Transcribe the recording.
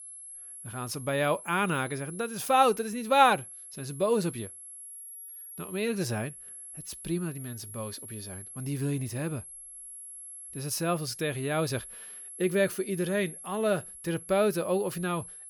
dan gaan ze bij jou aanhaken en zeggen: Dat is fout, dat is niet waar. Zijn ze boos op je? Nou, om eerlijk te zijn, het is prima dat die mensen boos op je zijn, want die wil je niet hebben. Het is hetzelfde als ik tegen jou zeg: Ik werk voor iedereen, alle therapeuten. Ook of je nou